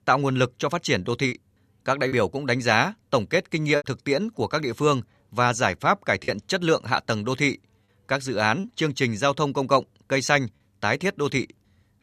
tạo nguồn lực cho phát triển đô thị các đại biểu cũng đánh giá tổng kết kinh nghiệm thực tiễn của các địa phương và giải pháp cải thiện chất lượng hạ tầng đô thị các dự án chương trình giao thông công cộng cây xanh tái thiết đô thị